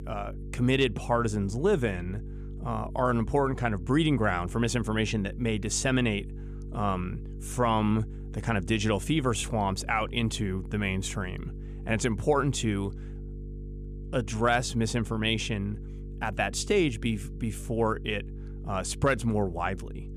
uh, committed partisans live in uh, are an important kind of breeding ground for misinformation that may disseminate um, from the kind of digital fever swamps out into the mainstream, and it's important to address misinformation at that stage be- before it uh, spreads more widely.